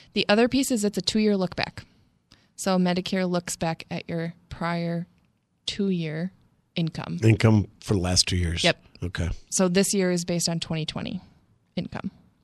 The other piece is it's a two year look back. So, Medicare looks back at your prior two year income income for the last two years. Yep. Okay. So, this year is based on 2020 income.